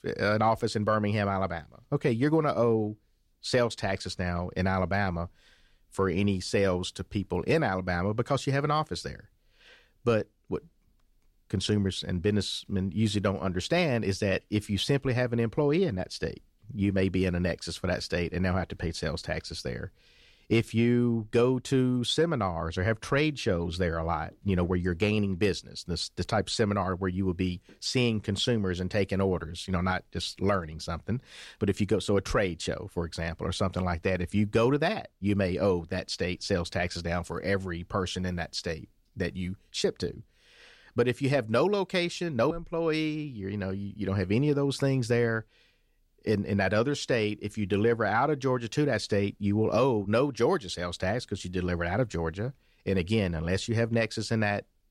an office in Birmingham, Alabama. Okay, you're going to owe sales taxes now in Alabama for any sales to people in Alabama because you have an office there. But what consumers and businessmen usually don't understand is that if you simply have an employee in that state, you may be in a nexus for that state and now have to pay sales taxes there if you go to seminars or have trade shows there a lot you know where you're gaining business this the type of seminar where you would be seeing consumers and taking orders you know not just learning something but if you go so a trade show for example or something like that if you go to that you may owe that state sales taxes down for every person in that state that you ship to but if you have no location no employee you're, you know you, you don't have any of those things there in, in that other state, if you deliver out of Georgia to that state, you will owe no Georgia sales tax because you delivered out of Georgia. And again, unless you have Nexus in that